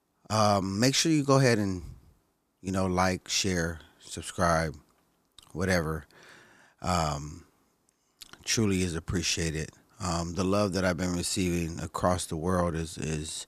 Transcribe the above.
um, make sure you go ahead and you know like share subscribe whatever um, truly is appreciated um, the love that I've been receiving across the world is, is